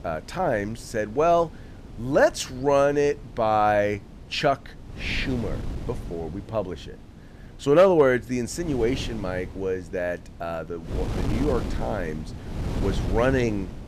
uh, Times said, "Well, let's run it by Chuck Schumer before we publish it." So, in other words, the insinuation, Mike, was that uh, the, the New York Times was running,